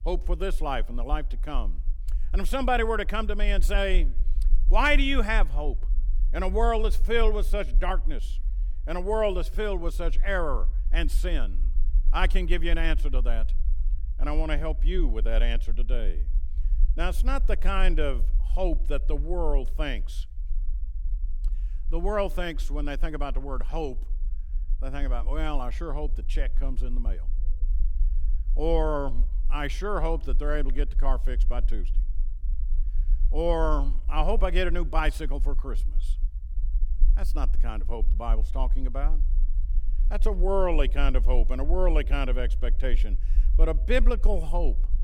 Hope for this life and the life to come. And if somebody were to come to me and say, Why do you have hope in a world that's filled with such darkness? In a world that's filled with such error and sin? I can give you an answer to that. And I want to help you with that answer today. Now, it's not the kind of hope that the world thinks. The world thinks when they think about the word hope, they think about, well, I sure hope the check comes in the mail. Or I sure hope that they're able to get the car fixed by Tuesday. Or I hope I get a new bicycle for Christmas. That's not the kind of hope the Bible's talking about. That's a worldly kind of hope and a worldly kind of expectation. But a biblical hope